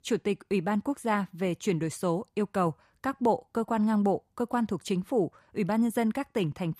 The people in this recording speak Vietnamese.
Chủ tịch Ủy ban Quốc gia về chuyển đổi số yêu cầu các bộ, cơ quan ngang bộ, cơ quan thuộc chính phủ, ủy ban nhân dân các tỉnh thành